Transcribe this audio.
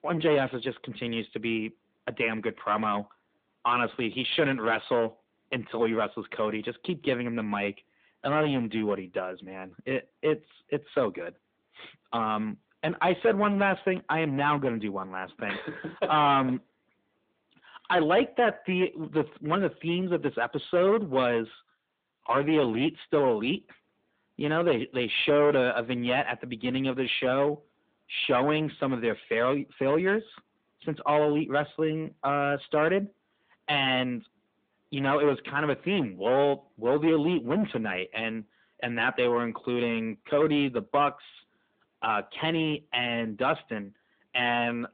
one well, jf is just continues to be a damn good promo Honestly, he shouldn't wrestle until he wrestles Cody. Just keep giving him the mic and letting him do what he does, man. It, it's it's so good. Um, and I said one last thing. I am now gonna do one last thing. um, I like that the, the one of the themes of this episode was are the elite still elite? You know, they they showed a, a vignette at the beginning of the show showing some of their fail, failures since all elite wrestling uh, started and you know it was kind of a theme will will the elite win tonight and and that they were including cody the bucks uh, kenny and dustin and